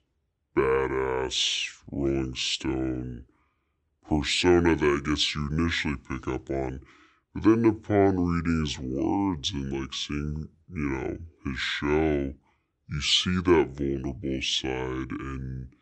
badass Rolling Stone persona that I guess you initially pick up on. But then upon reading his words and like seeing, you know, his show, you see that vulnerable side and